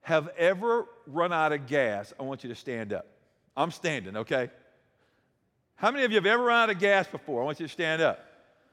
have ever run out of gas? I want you to stand up. I'm standing, okay? How many of you have ever run out of gas before? I want you to stand up.